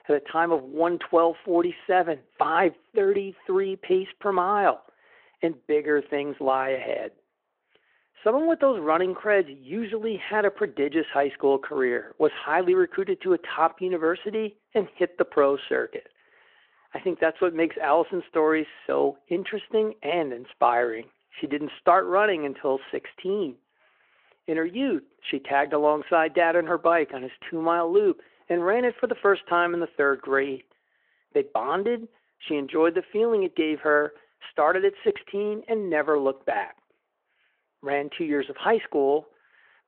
at a time of 112.47, 533 pace per mile, and bigger things lie ahead. Someone with those running creds usually had a prodigious high school career, was highly recruited to a top university, and hit the pro circuit. I think that's what makes Allison's story so interesting and inspiring. She didn't start running until 16. In her youth, she tagged alongside Dad on her bike on his two mile loop and ran it for the first time in the third grade. They bonded, she enjoyed the feeling it gave her, started at 16, and never looked back ran two years of high school